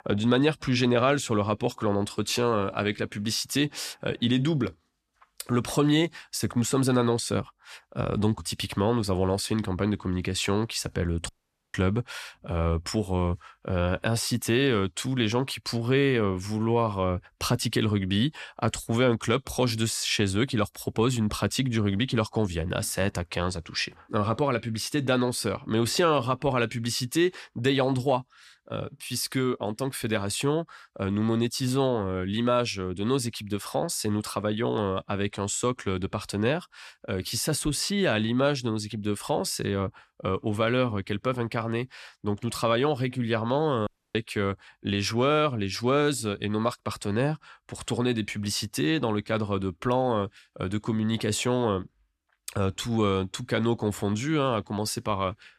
d'une manière plus générale sur le rapport que l'on entretient avec la publicité. Uh, il est double. Le premier, c'est que nous sommes un annonceur. Uh, donc typiquement, nous avons lancé une campagne de communication qui s'appelle Trouve club uh, pour uh, uh, inciter uh, tous les gens qui pourraient uh, vouloir uh, pratiquer le rugby à trouver un club proche de chez eux qui leur propose une pratique du rugby qui leur convienne, à 7, à 15 à toucher. Un rapport à la publicité d'annonceur, mais aussi un rapport à la publicité d'ayant droit. Puisque en tant que fédération, nous monétisons l'image de nos équipes de France et nous travaillons avec un socle de partenaires qui s'associe à l'image de nos équipes de France et aux valeurs qu'elles peuvent incarner. Donc, nous travaillons régulièrement avec les joueurs, les joueuses et nos marques partenaires pour tourner des publicités dans le cadre de plans de communication, tous tout canaux confondus, à commencer par